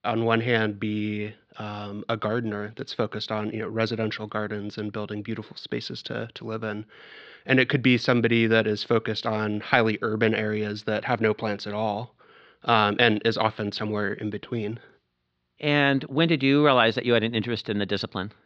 on one hand, be um, a gardener that's focused on you know, residential gardens and building beautiful spaces to, to live in, and it could be somebody that is focused on highly urban areas that have no plants at all, um, and is often somewhere in between. And when did you realize that you had an interest in the discipline?